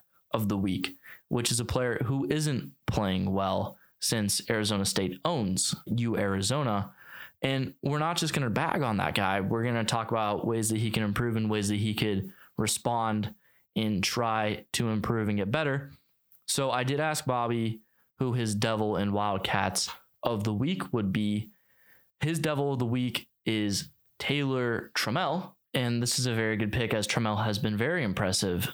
of the Week, which is a player who isn't playing well since Arizona State owns you, Arizona, and we're not just going to bag on that guy. We're going to talk about ways that he can improve and ways that he could respond and try to improve and get better. So I did ask Bobby who his devil in wildcats of the week would be his devil of the week is taylor trammell and this is a very good pick as trammell has been very impressive